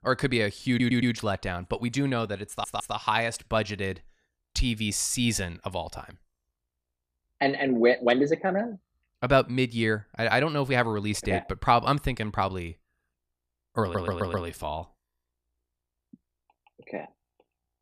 or it could be a huge letdown. But we do know that it's the highest budgeted TV season of all time. And and when does it come out? About mid year. I, I don't know if we have a release date, okay. but probably I'm thinking probably early fall.